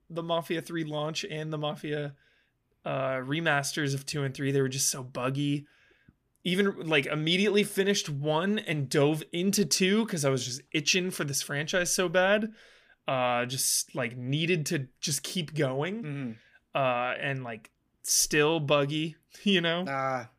the mafia 3 launch and the mafia uh remasters of 2 and 3 they were just so buggy even like immediately finished one and dove into two because I was just itching for this franchise so bad, uh, just like needed to just keep going, mm. uh, and like still buggy, you know. Uh, so what a